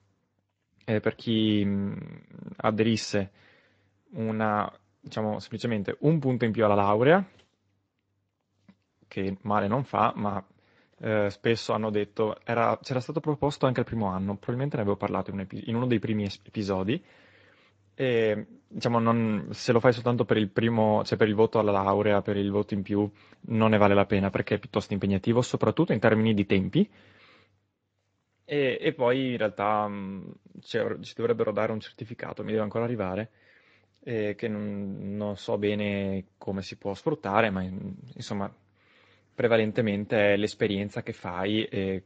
eh, per chi mh, aderisse una, diciamo, semplicemente un punto in più alla laurea, che male non fa, ma eh, spesso hanno detto... Era... c'era stato proposto anche il primo anno, probabilmente ne avevo parlato in, un epi... in uno dei primi episodi, e... Diciamo, non, se lo fai soltanto per il primo cioè per il voto alla laurea, per il voto in più non ne vale la pena perché è piuttosto impegnativo, soprattutto in termini di tempi. E, e poi in realtà c'è, ci dovrebbero dare un certificato. Mi deve ancora arrivare. Eh, che non, non so bene come si può sfruttare, ma in, insomma, prevalentemente è l'esperienza che fai e